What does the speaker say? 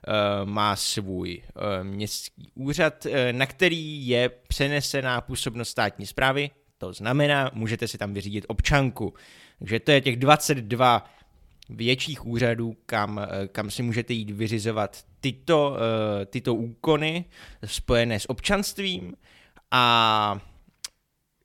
má svůj městský úřad, na který je přenesená působnost státní zprávy. To znamená, můžete si tam vyřídit občanku. Takže to je těch 22 větších úřadů, kam, kam si můžete jít vyřizovat tyto, tyto úkony spojené s občanstvím. A